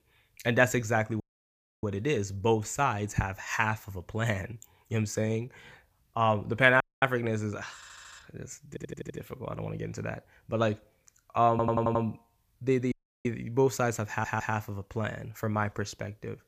And that's exactly what it is. Both sides have half of a plan. You know what I'm saying? Um, the Pan African is, ugh, it's difficult. I don't want to get into that. But, like, um, they, they, they, both sides have half of a plan, from my perspective.